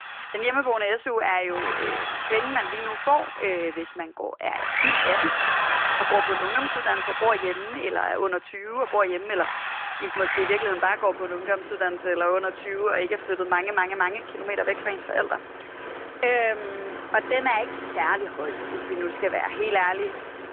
Den hjemmeboende SU er jo øh, nogle penge, man lige nu får, øh, hvis man går, er fyldt af den, og går på en ungdomsuddannelse, og bor hjemme, eller er under 20 og bor hjemme, eller i, måske i virkeligheden bare går på en ungdomsuddannelse, eller under 20, og ikke er flyttet mange, mange, mange kilometer væk fra ens forældre. Øh, og den er ikke særlig høj, hvis vi nu skal være helt ærlige.